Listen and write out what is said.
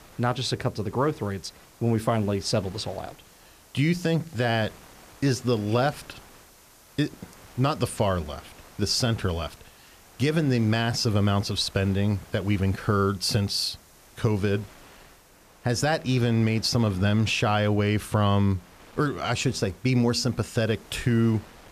not just a cut to the growth rates. When we finally settle this all out, do you think that is the left? It, not the far left—the center left. Given the massive amounts of spending that we've incurred since COVID, has that even made some of them shy away from, or I should say, be more sympathetic to